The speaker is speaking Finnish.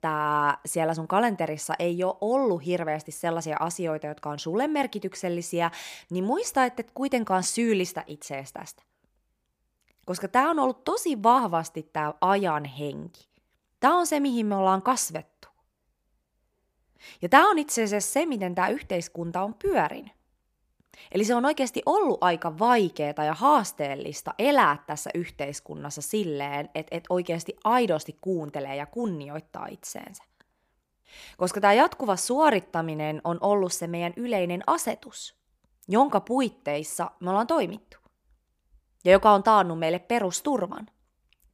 siellä sun kalenterissa ei ole ollut hirveästi sellaisia asioita, jotka on sulle merkityksellisiä, niin muista, että et kuitenkaan syyllistä itseestästä. Koska tämä on ollut tosi vahvasti tämä ajan henki. Tämä on se, mihin me ollaan kasvettu. Ja tämä on itse asiassa se, miten tämä yhteiskunta on pyörin. Eli se on oikeasti ollut aika vaikeaa ja haasteellista elää tässä yhteiskunnassa silleen, että et oikeasti aidosti kuuntelee ja kunnioittaa itseensä. Koska tämä jatkuva suorittaminen on ollut se meidän yleinen asetus, jonka puitteissa me ollaan toimittu. Ja joka on taannut meille perusturvan.